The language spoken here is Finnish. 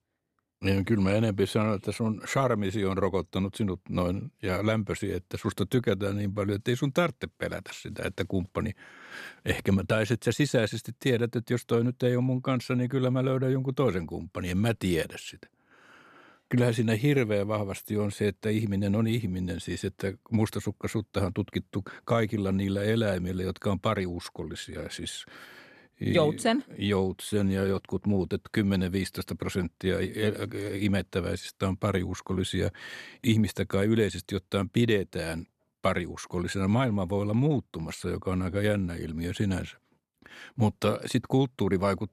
Niin kyllä mä enempi sanon, että sun charmisi on rokottanut sinut noin ja lämpösi, että susta tykätään niin paljon, että ei sun tarvitse pelätä sitä, että kumppani. Ehkä mä taisin, että sä sisäisesti tiedät, että jos toi nyt ei ole mun kanssa, niin kyllä mä löydän jonkun toisen kumppanin. En mä tiedä sitä. Kyllähän siinä hirveän vahvasti on se, että ihminen on ihminen. Siis että mustasukkaisuuttahan on tutkittu kaikilla niillä eläimillä, jotka on pariuskollisia. Siis Joutsen. Joutsen ja jotkut muut, että 10-15 prosenttia imettäväisistä on pariuskollisia. Ihmistä kai yleisesti ottaen pidetään pariuskollisena. Maailma voi olla muuttumassa, joka on aika jännä ilmiö sinänsä. Mutta sitten kulttuuri